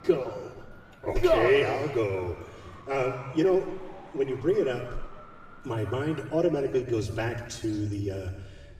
Go. Okay, go. I'll go. Uh, you know, when you bring it up, my mind automatically goes back to the uh,